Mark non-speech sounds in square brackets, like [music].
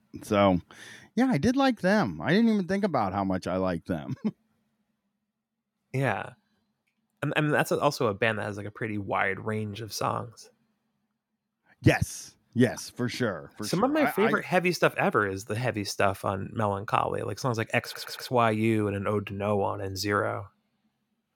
So, yeah, I did like them. I didn't even think about how much I liked them. [laughs] yeah. And, and that's also a band that has like a pretty wide range of songs. Yes, yes, for sure. For Some sure. of my I, favorite I, heavy stuff ever is the heavy stuff on Melancholy, like songs like X Y U and an Ode to No One and Zero.